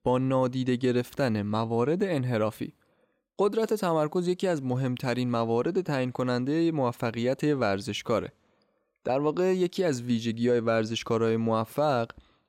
با نادیده گرفتن موارد انحرافی. قدرت تمرکز یکی از مهمترین موارد تعیین کننده موفقیت ورزشکاره. در واقع یکی از ویژگی های ورزشکارهای موفق